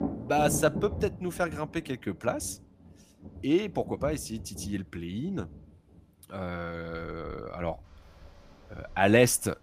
bah ça peut peut-être nous faire grimper quelques places et pourquoi pas essayer de titiller le play in euh, alors euh, à l'est